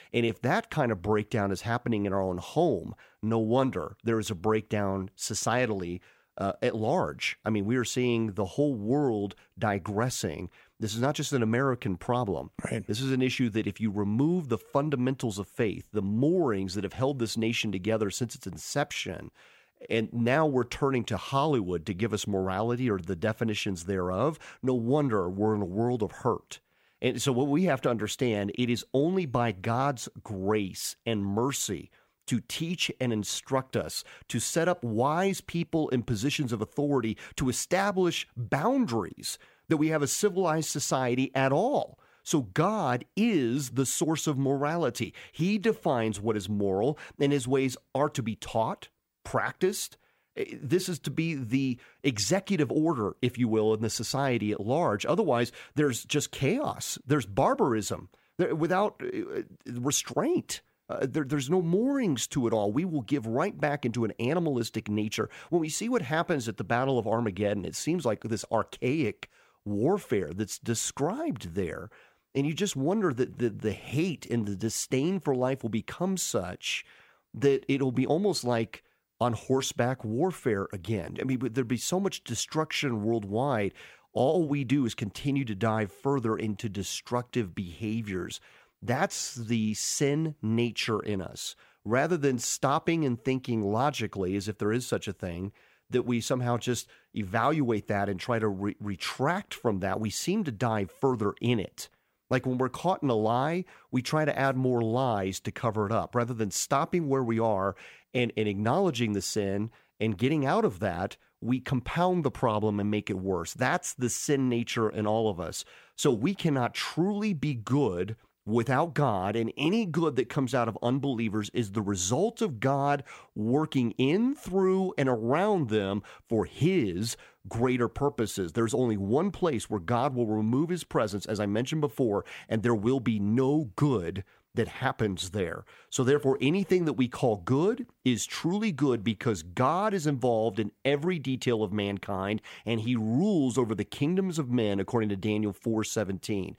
And if that kind of breakdown is happening in our own home, no wonder there is a breakdown societally uh, at large. I mean, we are seeing the whole world digressing. This is not just an American problem. Right. This is an issue that, if you remove the fundamentals of faith, the moorings that have held this nation together since its inception, and now we're turning to hollywood to give us morality or the definitions thereof no wonder we're in a world of hurt and so what we have to understand it is only by god's grace and mercy to teach and instruct us to set up wise people in positions of authority to establish boundaries that we have a civilized society at all so god is the source of morality he defines what is moral and his ways are to be taught Practiced. This is to be the executive order, if you will, in the society at large. Otherwise, there's just chaos. There's barbarism there, without uh, restraint. Uh, there, there's no moorings to it all. We will give right back into an animalistic nature. When we see what happens at the Battle of Armageddon, it seems like this archaic warfare that's described there. And you just wonder that the, the hate and the disdain for life will become such that it'll be almost like. On horseback warfare again. I mean, there'd be so much destruction worldwide. All we do is continue to dive further into destructive behaviors. That's the sin nature in us. Rather than stopping and thinking logically, as if there is such a thing, that we somehow just evaluate that and try to re- retract from that, we seem to dive further in it. Like when we're caught in a lie, we try to add more lies to cover it up. Rather than stopping where we are and, and acknowledging the sin and getting out of that, we compound the problem and make it worse. That's the sin nature in all of us. So we cannot truly be good. Without God, and any good that comes out of unbelievers is the result of God working in, through, and around them for His greater purposes. There's only one place where God will remove His presence, as I mentioned before, and there will be no good that happens there. So therefore anything that we call good is truly good because God is involved in every detail of mankind and he rules over the kingdoms of men according to Daniel